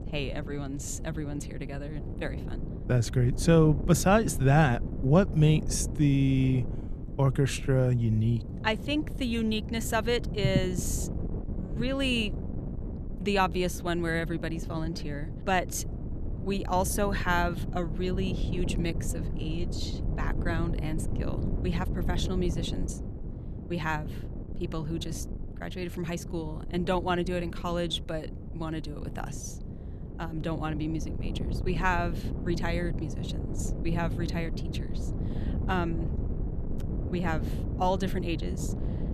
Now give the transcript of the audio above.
hey everyone's everyone's here together very fun that's great so besides that what makes the orchestra unique i think the uniqueness of it is really the obvious one where everybody's volunteer but we also have a really huge mix of age background and skill we have professional musicians we have people who just graduated from high school and don't want to do it in college but want to do it with us um don't want to be music majors we have retired musicians we have retired teachers um, we have all different ages.